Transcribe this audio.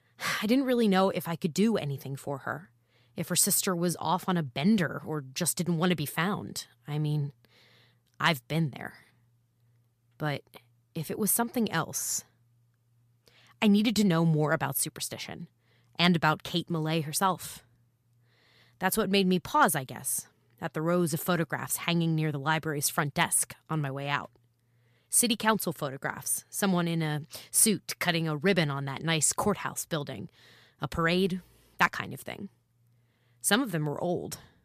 I didn't really know if I could do anything for her, if her sister was off on a bender or just didn't want to be found. I mean, I've been there. But if it was something else, I needed to know more about superstition and about Kate Millay herself. That's what made me pause, I guess, at the rows of photographs hanging near the library's front desk on my way out. City council photographs, someone in a suit cutting a ribbon on that nice courthouse building, a parade, that kind of thing. Some of them were old